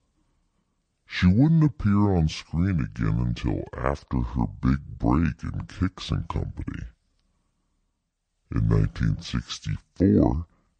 She wouldn't appear on screen again until after her big break in Kicks and Company, in 1964.